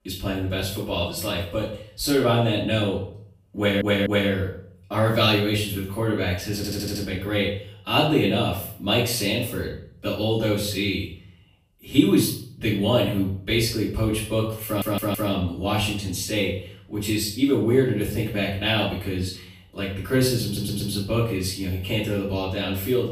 is playing the best football of his life. But sort of on that note, where our evaluations with quarterbacks hasn't been great. Oddly enough, Mike Sanford. The old OC, he was the one who basically poached Book from Washington State, which is even weirder to think back now because, like, the criticisms of Book is, you know, he can't throw the ball downfield